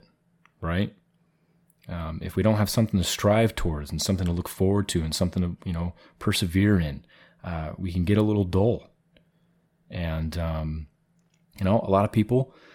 right um, if we don't have something to strive towards and something to look forward to and something to you know persevere in uh, we can get a little dull and um, you know a lot of people